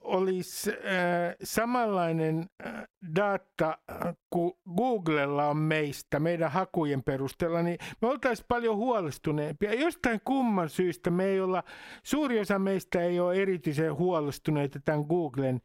olisi samanlainen data, kuin Googlella on meistä, meidän hakujen perusteella, niin me oltaisiin paljon huolestuneempia. Jostain kumman syystä me ei olla, suuri osa meistä ei ole erityisen huolestuneita tämän Googlen